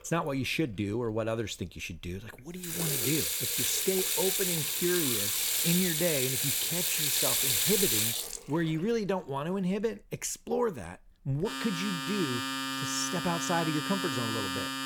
not what you should do or what others think you should do. Like, what do you want to do? If you stay open and curious in your day, and if you catch yourself inhibiting where you really don't want to inhibit, explore that. What could you do? to step outside of your comfort zone a little bit